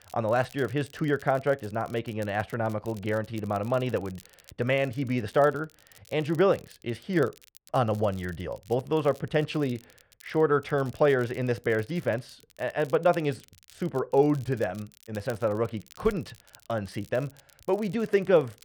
on the last year of his two year contract is not making an astronomical guaranteed amount of money that would demand he be the starter. Andrew Billings is here on a one year deal. Both of those are potentially shorter term players in this Bears defense, but nothing is. Super owed to them in the sense that a rookie couldn't unseat them. But we do think of